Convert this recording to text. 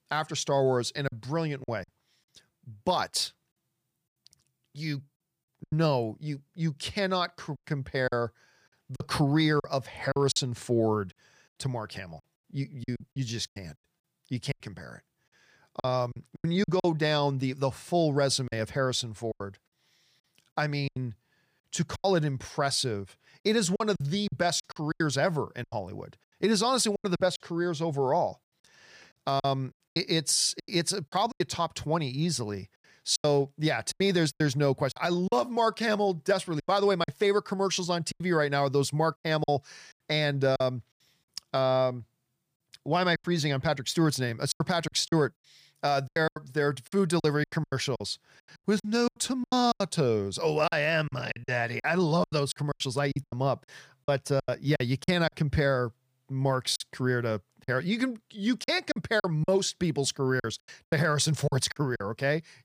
after Star Wars in a brilliant way. But you know, you you cannot c- compare the career of Harrison Ford to Mark Hamill. You you you just can't. You can't compare it. Um, when you go down the the full resume of Harrison Ford, I mean. To call it impressive, it is one of the best careers ever in Hollywood. It is honestly one of the best careers overall. Um, it, it's it's probably a top twenty easily. So yeah, to me, there's there's no question. I love Mark Hamill desperately. By the way, my favorite commercials on TV right now are those Mark Hamill and um, um, why am I freezing on Patrick Stewart's name? Uh, Sir Patrick Stewart. Their uh, their food delivery commercials. With no tomatoes. Oh, I am my daddy. I love those commercials. I eat them up. But uh, yeah, you cannot compare. Mark's career to Harry, You can you can't compare most people's careers to Harrison Ford's career, okay?